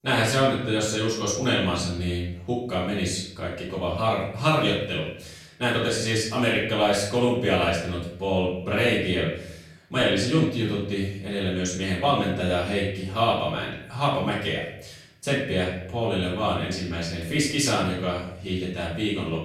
Nämähän se on, että jos ei uskoisi unelmaansa, niin hukkaan menisi kaikki kova harv- harjoittelu. Näin totesi siis amerikkalais-kolumpialaistunut Paul Bregiel. Majalisa Juntti jututti edelle myös miehen valmentaja Heikki Haapamä- Haapamäkeä. Tsemppiä Paulille vaan ensimmäiseen fiskisaan, joka hiihdetään